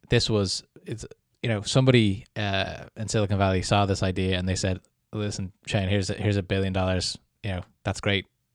uh this was it's, you know somebody uh in Silicon Valley saw this idea and they said listen Shane here's a here's a billion dollars you know that's great